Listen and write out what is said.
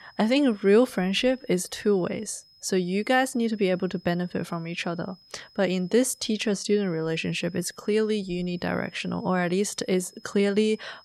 i think real friendship is two ways so, you guys need to be able to benefit from each other. But in this teacher student relationship, it's clearly unidirectional, or at least it's clearly